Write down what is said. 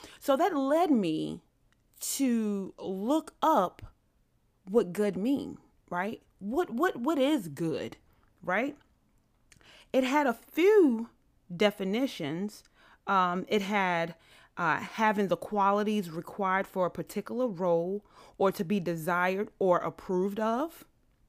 So that led me to look up what good means right what what what is good, right? It had a few definitions. Um, it had uh, having the qualities required for a particular role or to be desired or approved of.